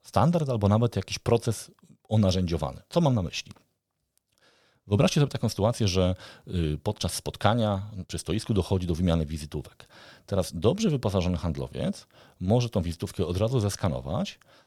Standard albo nawet jakiś proces onarzędziowany. Co mam na myśli? Wyobraźcie sobie taką sytuację, że podczas spotkania przy stoisku dochodzi do wymiany wizytówek. Teraz dobrze wyposażony handlowiec może tą wizytówkę od razu zeskanować.